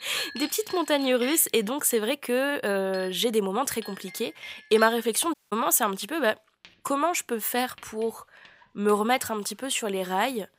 des petites montagnes russes, et donc c'est vrai que euh, j'ai des moments très compliqués. Et ma réflexion du moment, c'est un petit peu, bah, comment je peux faire pour me remettre un petit peu sur les rails,